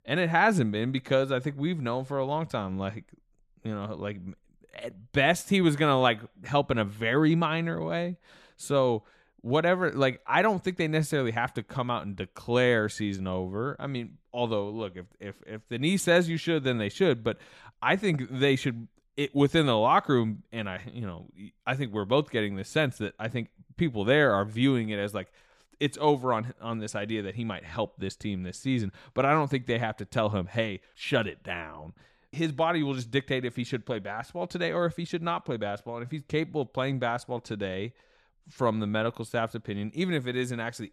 and it hasn't been because I think we've known for a long time. Like you know, like. At best, he was gonna like help in a very minor way. So whatever, like I don't think they necessarily have to come out and declare season over. I mean, although look, if if if the knee says you should, then they should. But I think they should it, within the locker room. And I, you know, I think we're both getting the sense that I think people there are viewing it as like it's over on on this idea that he might help this team this season. But I don't think they have to tell him, hey, shut it down. His body will just dictate if he should play basketball today or if he should not play basketball. And if he's capable of playing basketball today, from the medical staff's opinion, even if it isn't actually